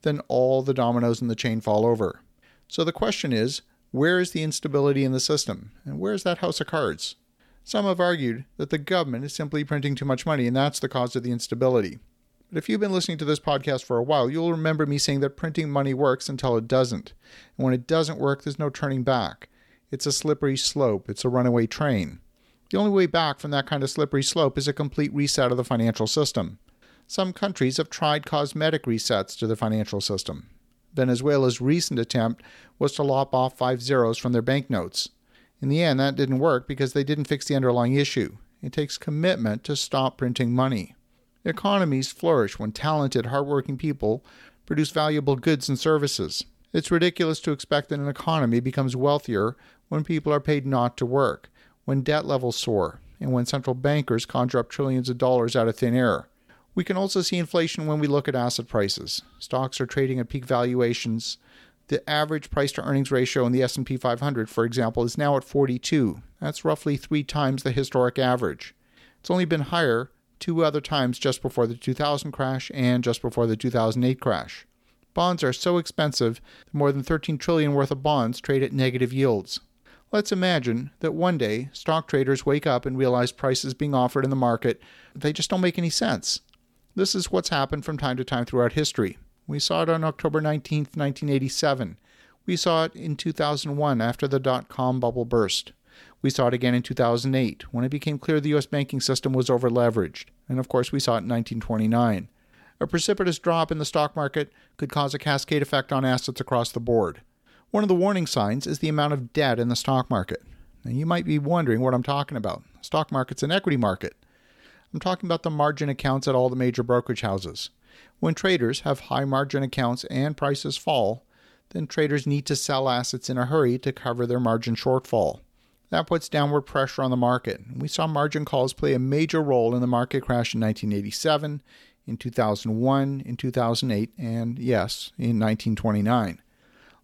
then all the dominoes in the chain fall over. So the question is where is the instability in the system? And where is that house of cards? Some have argued that the government is simply printing too much money, and that's the cause of the instability. But if you've been listening to this podcast for a while, you'll remember me saying that printing money works until it doesn't. And when it doesn't work, there's no turning back. It's a slippery slope, it's a runaway train. The only way back from that kind of slippery slope is a complete reset of the financial system. Some countries have tried cosmetic resets to the financial system. Venezuela's recent attempt was to lop off five zeros from their banknotes. In the end, that didn't work because they didn't fix the underlying issue. It takes commitment to stop printing money. Economies flourish when talented, hardworking people produce valuable goods and services. It's ridiculous to expect that an economy becomes wealthier when people are paid not to work, when debt levels soar, and when central bankers conjure up trillions of dollars out of thin air. We can also see inflation when we look at asset prices. Stocks are trading at peak valuations. The average price-to-earnings ratio in the S&P 500, for example, is now at 42. That's roughly three times the historic average. It's only been higher two other times just before the 2000 crash and just before the 2008 crash bonds are so expensive that more than 13 trillion worth of bonds trade at negative yields let's imagine that one day stock traders wake up and realize prices being offered in the market they just don't make any sense this is what's happened from time to time throughout history we saw it on october 19 1987 we saw it in 2001 after the dot-com bubble burst we saw it again in two thousand eight, when it became clear the U.S. banking system was overleveraged, and of course we saw it in nineteen twenty nine. A precipitous drop in the stock market could cause a cascade effect on assets across the board. One of the warning signs is the amount of debt in the stock market. Now you might be wondering what I'm talking about. Stock markets and equity market. I'm talking about the margin accounts at all the major brokerage houses. When traders have high margin accounts and prices fall, then traders need to sell assets in a hurry to cover their margin shortfall. That puts downward pressure on the market. We saw margin calls play a major role in the market crash in 1987, in 2001, in 2008, and yes, in